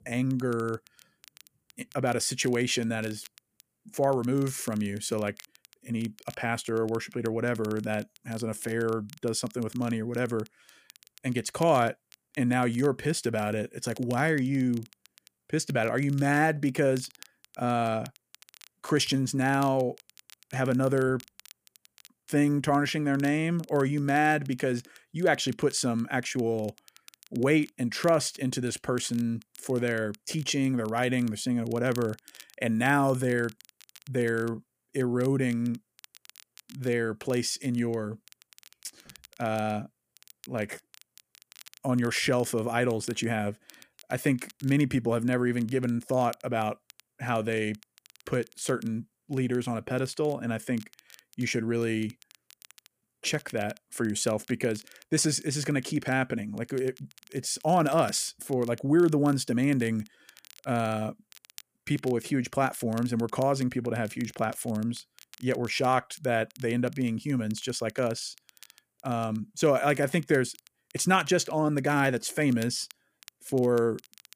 anger about a situation that is far removed from you so like any a pastor or worship leader or whatever that has an affair or does something with money or whatever and gets caught and now you're pissed about it it's like why are you pissed about it are you mad because uh christians now have another thing tarnishing their name or are you mad because you actually put some actual Weight and trust into this person for their teaching, their writing, their singing, whatever, and now they're they're eroding their place in your, uh, like on your shelf of idols that you have. I think many people have never even given thought about how they put certain leaders on a pedestal, and I think you should really check that for yourself because this is this is going to keep happening, like. It, it's on us for like we're the ones demanding uh, people with huge platforms and we're causing people to have huge platforms, yet we're shocked that they end up being humans just like us. Um, so, like, I think there's it's not just on the guy that's famous for